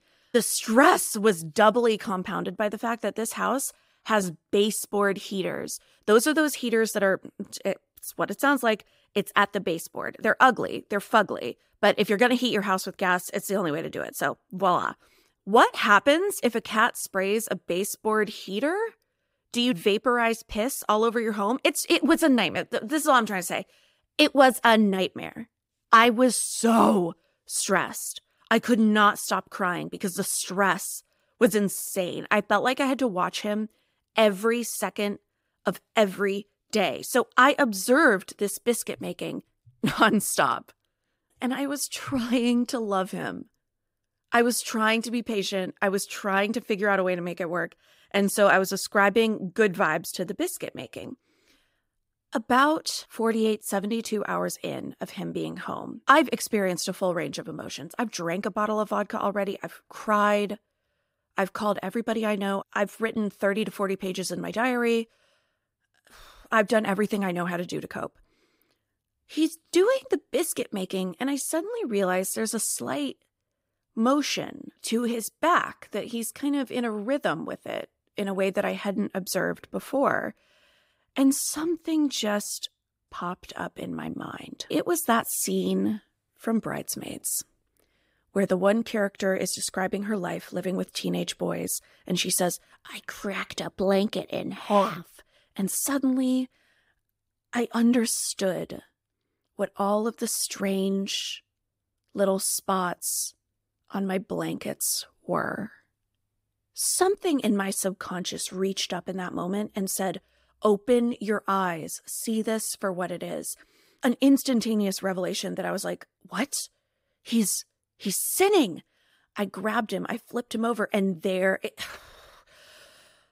The stress was doubly compounded by the fact that this house has baseboard heaters. Those are those heaters that are, it's what it sounds like, it's at the baseboard. They're ugly, they're fugly. But if you're going to heat your house with gas, it's the only way to do it. So voila. What happens if a cat sprays a baseboard heater? Do you vaporize piss all over your home? It's, it was a nightmare. This is all I'm trying to say. It was a nightmare. I was so stressed. I could not stop crying because the stress was insane. I felt like I had to watch him every second of every day. So I observed this biscuit making nonstop and I was trying to love him. I was trying to be patient. I was trying to figure out a way to make it work. And so I was ascribing good vibes to the biscuit making about 48 72 hours in of him being home. I've experienced a full range of emotions. I've drank a bottle of vodka already. I've cried. I've called everybody I know. I've written 30 to 40 pages in my diary. I've done everything I know how to do to cope. He's doing the biscuit making and I suddenly realize there's a slight motion to his back that he's kind of in a rhythm with it in a way that I hadn't observed before. And something just popped up in my mind. It was that scene from Bridesmaids where the one character is describing her life living with teenage boys. And she says, I cracked a blanket in half. And suddenly I understood what all of the strange little spots on my blankets were. Something in my subconscious reached up in that moment and said, Open your eyes. See this for what it is. An instantaneous revelation that I was like, What? He's he's sinning. I grabbed him, I flipped him over, and there